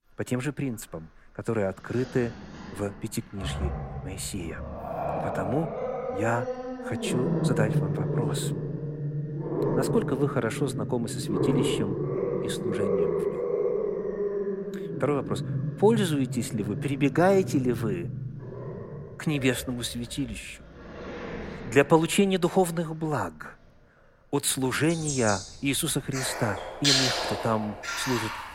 по тем же принципам, которые открыты в Пятикнижье Моисея. И потому я хочу задать вам вопрос. Насколько вы хорошо знакомы со святилищем и служением в нем? Второй вопрос пользуетесь ли вы, прибегаете ли вы к небесному святилищу для получения духовных благ от служения Иисуса Христа и иных, кто там служит